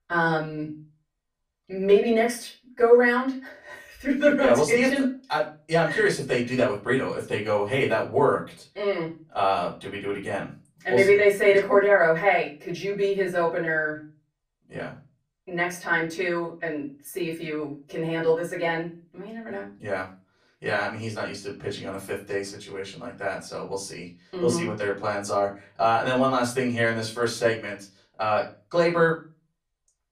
Maybe next go round through the rotation. yeah. We'll see if I'm, yeah. I'm curious if they do that with Brito. If they go, Hey, that worked, mm. uh, do we do it again? And we'll maybe see. they say to Cordero, Hey, could you be his opener, yeah, next time too? And see if you can handle this again. I mean, you never know, yeah, yeah. I mean, he's not used to pitching on a fifth day situation like that, so we'll see, mm-hmm. we'll see what their plans are. Uh, and then one last thing here in this first segment, uh, Glaber.